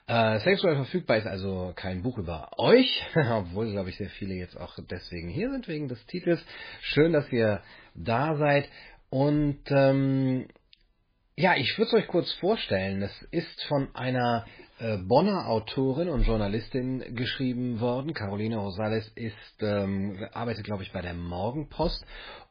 Äh, sexuell verfügbar ist also kein Buch über euch, obwohl, glaube ich, sehr viele jetzt auch deswegen hier sind, wegen des Titels. Schön, dass ihr da seid und... Ähm, ja, ich würde es euch kurz vorstellen. Das ist von einer äh, Bonner Autorin und Journalistin geschrieben worden. Caroline Rosales ähm, arbeitet, glaube ich, bei der Morgenpost